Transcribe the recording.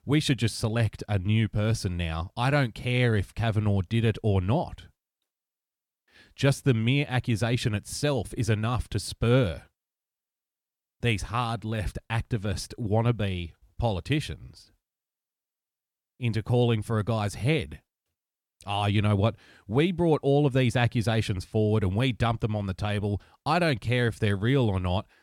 we should just select a new person." Now I don't care if Kavanaugh did it or not. Just the mere accusation itself is enough to spur these hard left activist wannabe politicians into calling for a guy's head. Ah, oh, you know what? We brought all of these accusations forward and we dumped them on the table. I don't care if they're real or not.